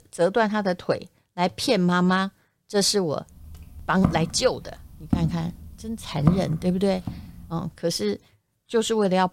折断他的腿来骗妈妈。这是我帮来救的，你看看，真残忍，对不对？嗯，可是就是为了要